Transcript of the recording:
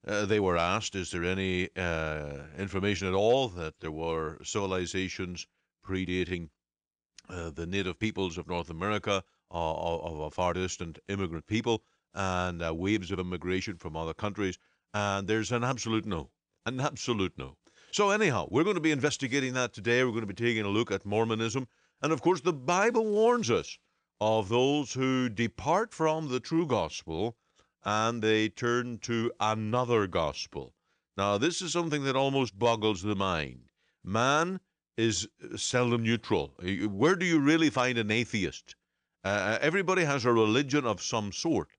they were asked, is there any uh, information at all that there were civilizations predating? Uh, the native peoples of North America, uh, of a far distant immigrant people, and uh, waves of immigration from other countries. And there's an absolute no, an absolute no. So, anyhow, we're going to be investigating that today. We're going to be taking a look at Mormonism. And of course, the Bible warns us of those who depart from the true gospel and they turn to another gospel. Now, this is something that almost boggles the mind. Man. Is seldom neutral. Where do you really find an atheist? Uh, everybody has a religion of some sort.